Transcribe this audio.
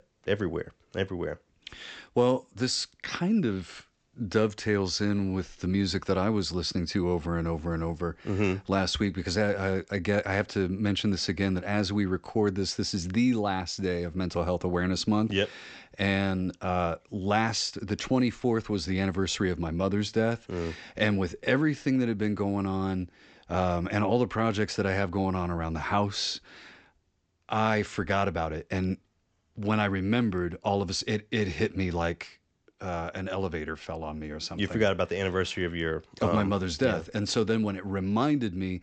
everywhere everywhere well this kind of Dovetails in with the music that I was listening to over and over and over mm-hmm. last week because I, I I get I have to mention this again that as we record this, this is the last day of mental health awareness month. Yep, and uh, last the 24th was the anniversary of my mother's death, mm. and with everything that had been going on, um, and all the projects that I have going on around the house, I forgot about it. And when I remembered all of us, it, it hit me like. Uh, an elevator fell on me or something you forgot about the anniversary of your um, of my mother's death yeah. and so then when it reminded me